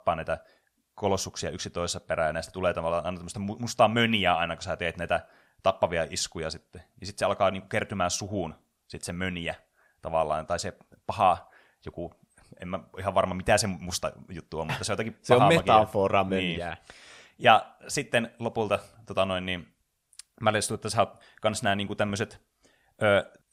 näitä kolossuksia yksi toisessa perään, ja näistä tulee tavallaan tämmöistä mustaa möniä aina, kun sä teet näitä tappavia iskuja sitten, niin sitten se alkaa niin kertymään suhuun sitten se möniä tavallaan, tai se paha joku, en mä ihan varma mitä se musta juttu on, mutta se on jotakin Se on metafora niin. Ja sitten lopulta, tota noin, niin, mä olen että tässä oot kans nää niinku tämmöiset